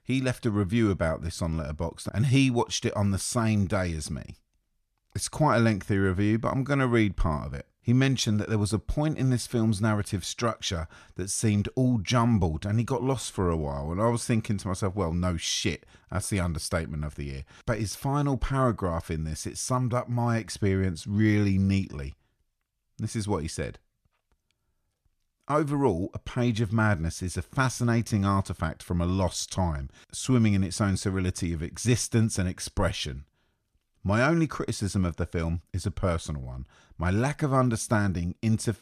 He left a review about this on Letterboxd and he watched it on the same day as me. It's quite a lengthy review, but I'm going to read part of it. He mentioned that there was a point in this film's narrative structure that seemed all jumbled and he got lost for a while. And I was thinking to myself, well, no shit, that's the understatement of the year. But his final paragraph in this, it summed up my experience really neatly. This is what he said overall a page of madness is a fascinating artifact from a lost time swimming in its own serenity of existence and expression my only criticism of the film is a personal one my lack of understanding